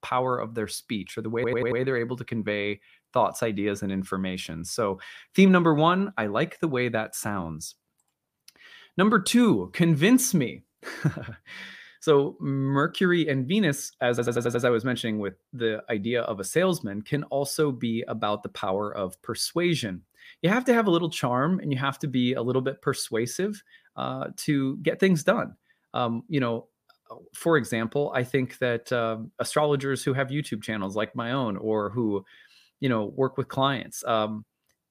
power of their speech or the way they're able to convey. Thoughts, ideas, and information. So, theme number one, I like the way that sounds. Number two, convince me. So, Mercury and Venus, as I was mentioning with the idea of a salesman, can also be about the power of persuasion. You have to have a little charm and you have to be a little bit persuasive uh, to get things done. Um, You know, for example, I think that uh, astrologers who have YouTube channels like my own or who you know, work with clients, um,